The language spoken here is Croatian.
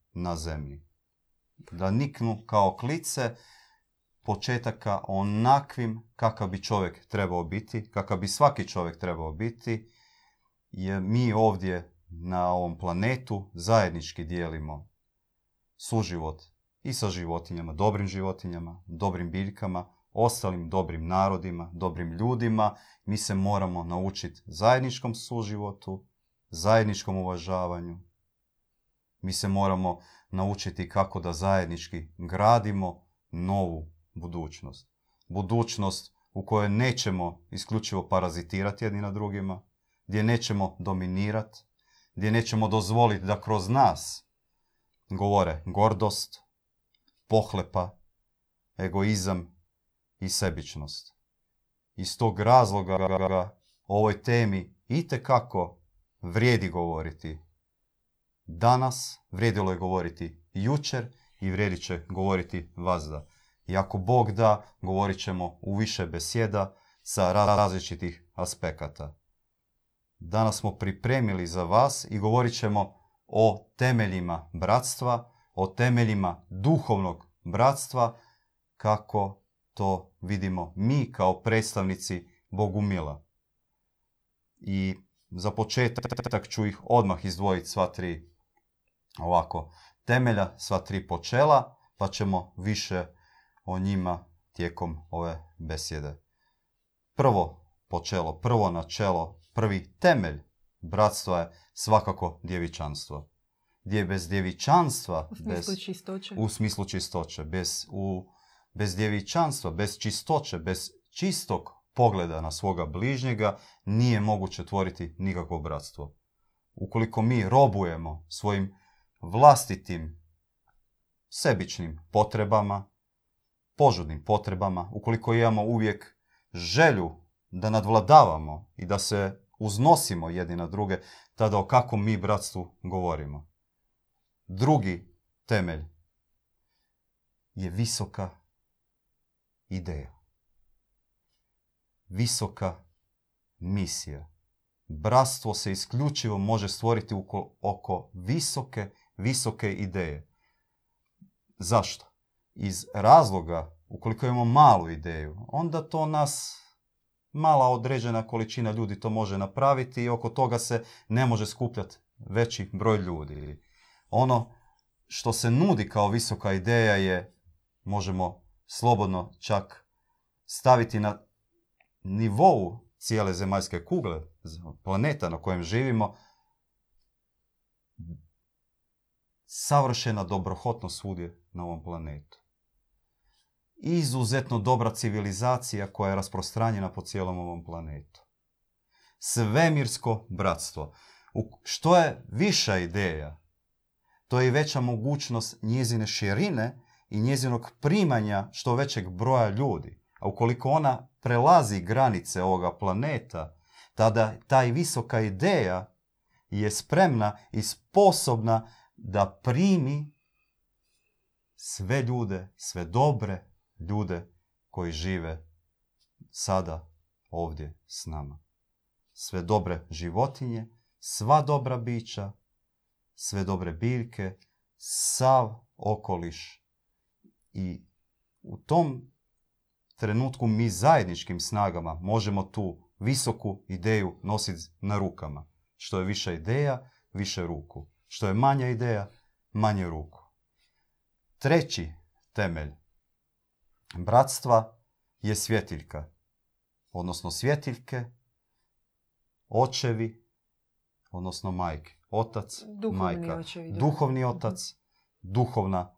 na zemlji. Da niknu kao klice početaka onakvim kakav bi čovjek trebao biti, kakav bi svaki čovjek trebao biti, jer mi ovdje na ovom planetu zajednički dijelimo suživot i sa životinjama, dobrim životinjama, dobrim biljkama, ostalim dobrim narodima, dobrim ljudima. Mi se moramo naučiti zajedničkom suživotu, zajedničkom uvažavanju. Mi se moramo naučiti kako da zajednički gradimo novu budućnost. Budućnost u kojoj nećemo isključivo parazitirati jedni na drugima, gdje nećemo dominirati, gdje nećemo dozvoliti da kroz nas govore gordost, pohlepa, egoizam, i sebičnost. Iz tog razloga o ovoj temi i kako vrijedi govoriti. Danas vrijedilo je govoriti jučer i vrijedit će govoriti vazda. I ako Bog da, govorit ćemo u više besjeda sa različitih aspekata. Danas smo pripremili za vas i govorit ćemo o temeljima bratstva, o temeljima duhovnog bratstva, kako to vidimo mi kao predstavnici Bogumila. I za početak ću ih odmah izdvojiti sva tri ovako temelja, sva tri počela, pa ćemo više o njima tijekom ove besjede. Prvo počelo, prvo načelo, prvi temelj bratstva je svakako djevičanstvo. Gdje bez djevičanstva, u smislu, bez, u smislu čistoće, bez, u, bez djevičanstva, bez čistoće, bez čistog pogleda na svoga bližnjega, nije moguće tvoriti nikakvo bratstvo. Ukoliko mi robujemo svojim vlastitim sebičnim potrebama, požudnim potrebama, ukoliko imamo uvijek želju da nadvladavamo i da se uznosimo jedni na druge, tada o kakvom mi bratstvu govorimo. Drugi temelj je visoka ideja visoka misija brastvo se isključivo može stvoriti oko oko visoke visoke ideje zašto iz razloga ukoliko imamo malu ideju onda to nas mala određena količina ljudi to može napraviti i oko toga se ne može skupljati veći broj ljudi ono što se nudi kao visoka ideja je možemo slobodno čak staviti na nivou cijele zemaljske kugle, planeta na kojem živimo, savršena dobrohotno svudje na ovom planetu. Izuzetno dobra civilizacija koja je rasprostranjena po cijelom ovom planetu. Svemirsko bratstvo. Što je viša ideja? To je i veća mogućnost njezine širine, i njezinog primanja što većeg broja ljudi. A ukoliko ona prelazi granice ovoga planeta, tada taj visoka ideja je spremna i sposobna da primi sve ljude, sve dobre ljude koji žive sada ovdje s nama. Sve dobre životinje, sva dobra bića, sve dobre biljke, sav okoliš i u tom trenutku mi zajedničkim snagama možemo tu visoku ideju nositi na rukama. Što je viša ideja, više ruku. Što je manja ideja, manje ruku. Treći temelj bratstva je svjetiljka. Odnosno svjetiljke, očevi, odnosno majke. Otac, Duhovni majka. Očevi, Duhovni otac, duhovna